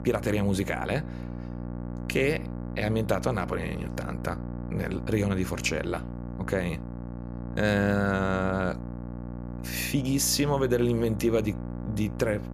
pirateria musicale che è ambientato a Napoli negli anni '80. Nel rione di Forcella, ok? Eh, fighissimo vedere l'inventiva di, di tre,